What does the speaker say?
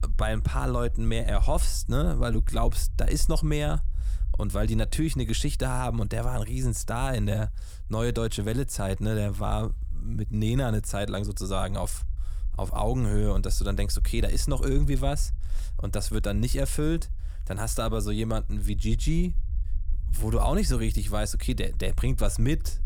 bei ein paar Leuten mehr erhoffst, ne, weil du glaubst, da ist noch mehr. Und weil die natürlich eine Geschichte haben und der war ein Riesenstar in der Neue Deutsche Welle-Zeit, ne? der war mit Nena eine Zeit lang sozusagen auf, auf Augenhöhe und dass du dann denkst, okay, da ist noch irgendwie was und das wird dann nicht erfüllt. Dann hast du aber so jemanden wie Gigi, wo du auch nicht so richtig weißt, okay, der, der bringt was mit,